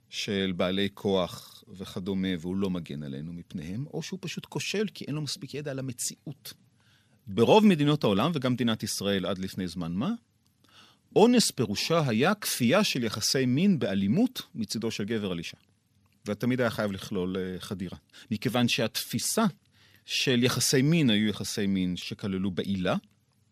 של בעלי כוח וכדומה, והוא לא מגן עלינו מפניהם, או שהוא פשוט כושל כי אין לו מספיק ידע על המציאות. ברוב מדינות העולם, וגם מדינת ישראל עד לפני זמן מה, אונס פירושה היה כפייה של יחסי מין באלימות מצידו של גבר על אישה. ותמיד היה חייב לכלול חדירה. מכיוון שהתפיסה של יחסי מין היו יחסי מין שכללו בעילה,